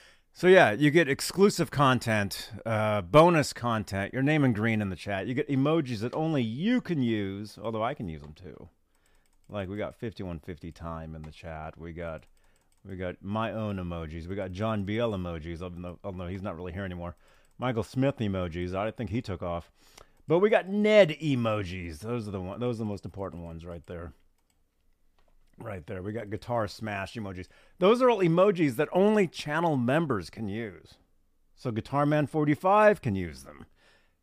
So yeah, you get exclusive content, uh bonus content, your name in green in the chat. You get emojis that only you can use, although I can use them too. Like we got 5150 time in the chat. We got we got my own emojis. We got John Biel emojis, although he's not really here anymore. Michael Smith emojis, I think he took off. But we got Ned emojis. Those are, the one, those are the most important ones right there. Right there. We got guitar smash emojis. Those are all emojis that only channel members can use. So Guitar Man 45 can use them.